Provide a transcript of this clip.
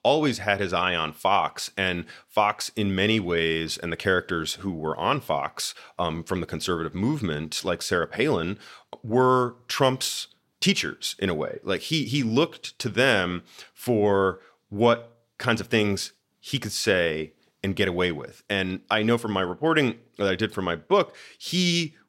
always had his eye on Fox. And Fox, in many ways, and the characters who were on Fox um, from the conservative movement, like Sarah Palin, were Trump's teachers in a way. Like he he looked to them for what kinds of things he could say and get away with. And I know from my reporting that I did for my book, he